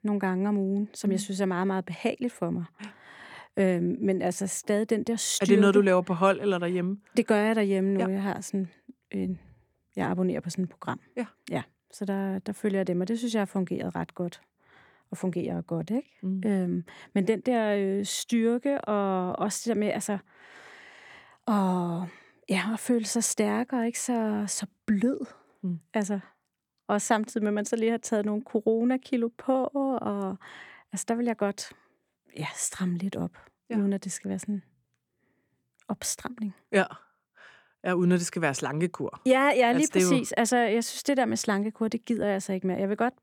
nogle gange om ugen, som mm. jeg synes er meget, meget behageligt for mig men altså stadig den der styrke... Er det noget, du laver på hold eller derhjemme? Det gør jeg derhjemme nu. Ja. Jeg, har sådan en, jeg abonnerer på sådan et program. Ja. ja. så der, der, følger jeg dem, og det synes jeg har fungeret ret godt. Og fungerer godt, ikke? Mm. men den der styrke og også det der med, altså... Og, ja, at føle sig stærkere, ikke så, så blød. Mm. Altså, og samtidig med, at man så lige har taget nogle coronakilo på, og altså, der vil jeg godt ja, stramme lidt op. Ja. Uden at det skal være sådan opstramning. Ja. ja, uden at det skal være slankekur. Ja, ja, altså, lige præcis. Jo... Altså, jeg synes det der med slankekur, det gider jeg altså ikke mere. Jeg vil godt